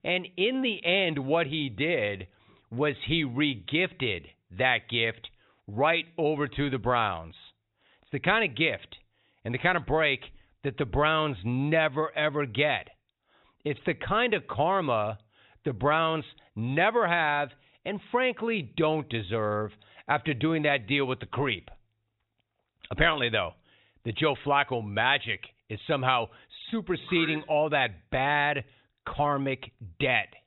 And in the end what he did was he regifted that gift right over to the Browns. It's the kind of gift and the kind of break that the Browns never ever get. It's the kind of karma the Browns never have and frankly don't deserve after doing that deal with the creep apparently though the joe flacco magic is somehow superseding all that bad karmic debt